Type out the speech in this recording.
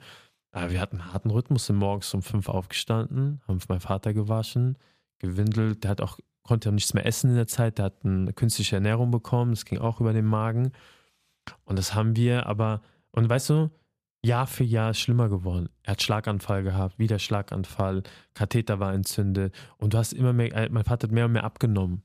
aber wir hatten einen harten Rhythmus, sind morgens um 5 aufgestanden, haben für meinen Vater gewaschen, gewindelt, der hat auch konnte ja nichts mehr essen in der Zeit, er hat eine künstliche Ernährung bekommen, es ging auch über den Magen. Und das haben wir, aber, und weißt du, Jahr für Jahr ist es schlimmer geworden. Er hat Schlaganfall gehabt, wieder Schlaganfall, Katheter war entzündet und du hast immer mehr, mein Vater hat mehr und mehr abgenommen,